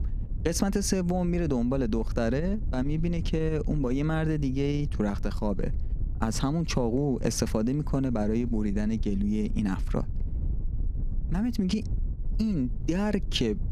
قسمت سوم میره دنبال دختره و میبینه که اون با یه مرد دیگه ای تو رخت خوابه از همون چاقو استفاده میکنه برای بریدن گلوی این افراد ممت میگی این درک